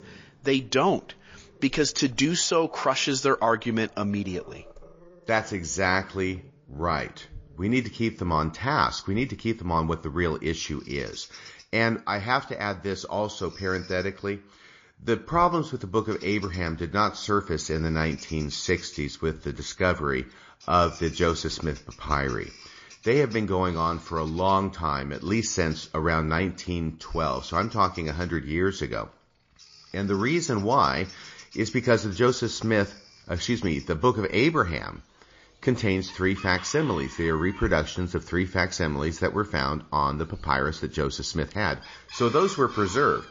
They don't. Because to do so crushes their argument immediately. That's exactly right. We need to keep them on task. We need to keep them on what the real issue is. And I have to add this also parenthetically the problems with the book of Abraham did not surface in the 1960s with the discovery of the Joseph Smith papyri. They have been going on for a long time, at least since around 1912. So I'm talking 100 years ago. And the reason why. Is because of Joseph Smith, excuse me, the Book of Abraham contains three facsimiles. They are reproductions of three facsimiles that were found on the papyrus that Joseph Smith had. So those were